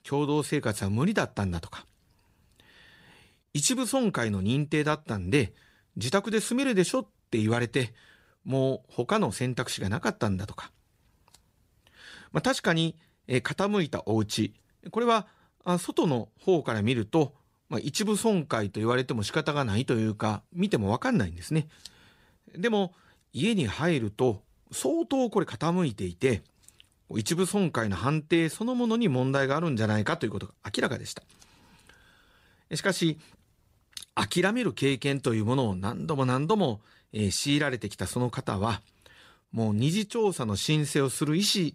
共同生活は無理だったんだとか、一部損壊の認定だったんで、自宅で住めるでしょって言われて、もう他の選択肢がなかったんだとか。まあ、確かにえ、傾いたお家これは外の方から見ると、まあ、一部損壊と言われても仕方がないというか、見てもわかんないんですね。でも、家に入ると相当これ傾いていて、一部損壊の判定そのものに問題があるんじゃないかということが明らかでした。しかし、諦める経験というものを何度も何度も強いられてきたその方は、もう二次調査の申請をする意思